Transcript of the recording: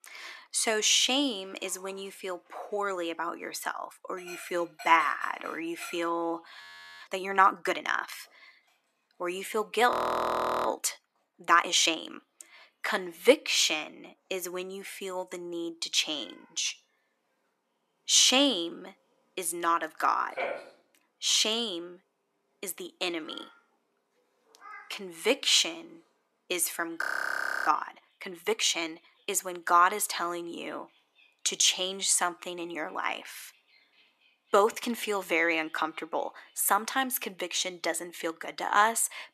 so shame is when you feel poorly about yourself or you feel bad or you feel that you're not good enough or you feel guilt. That is shame. Conviction is when you feel the need to change. Shame is not of God. Shame is the enemy. Conviction is from God. Conviction is when God is telling you to change something in your life, both can feel very uncomfortable. Sometimes conviction doesn't feel good to us